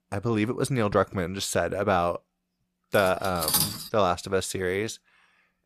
I believe it was Neil Druckmann just said about the um the Last of Us series,